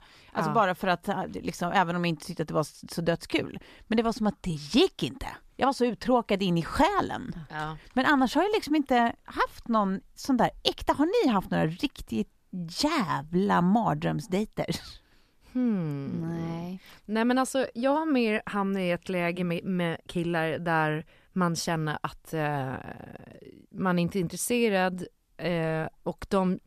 ha. Bara för att, liksom, även om jag inte tyckte att det var så dödskul. Men det var som att det gick inte. Jag var så uttråkad in i själen. Ja. Men annars har jag liksom inte haft någon sån där äkta, har ni haft några riktigt jävla mardrömsdejter? Hmm. Nej. Nej men alltså jag har mer hamnat i ett läge med, med killar där man känner att eh, man är inte är intresserad eh, och de som